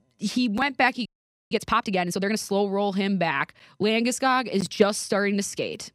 He went back, he gets popped again, and so they're gonna slow roll him back. Langasgog is just starting to skate.